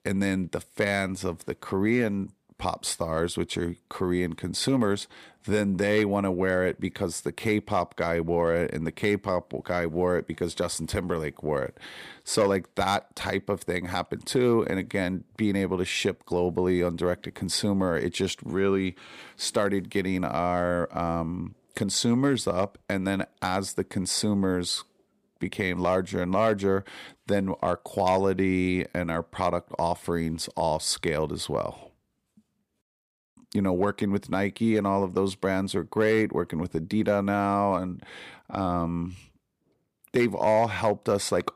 And then the fans of the Korean pop stars, which are Korean consumers, then they want to wear it because the K-pop guy wore it and the K-pop guy wore it because Justin Timberlake wore it. So like that type of thing happened too. And again, being able to ship globally on direct to consumer, it just really started getting our um, consumers up. And then as the consumers became larger and larger, then our quality and our product offerings all scaled as well you know working with nike and all of those brands are great working with adidas now and um, they've all helped us like